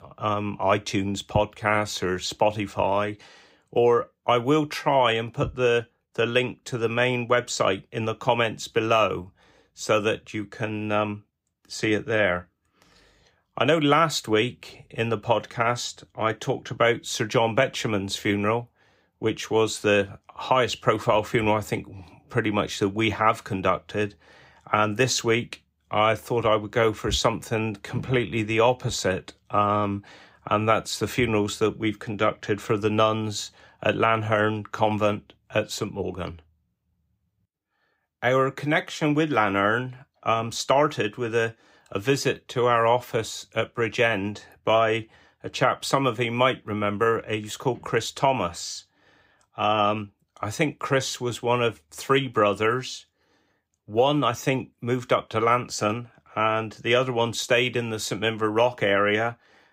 um, iTunes podcasts or Spotify. Or I will try and put the, the link to the main website in the comments below so that you can um, see it there. I know last week in the podcast, I talked about Sir John Betjeman's funeral, which was the highest profile funeral, I think, pretty much that we have conducted. And this week, I thought I would go for something completely the opposite. Um, and that's the funerals that we've conducted for the nuns at Lanherne Convent at St. Morgan. Our connection with Lanherne um, started with a, a visit to our office at Bridge End by a chap some of you might remember. he's called Chris Thomas. Um, I think Chris was one of three brothers. One, I think, moved up to Lanson, and the other one stayed in the St. Minver Rock area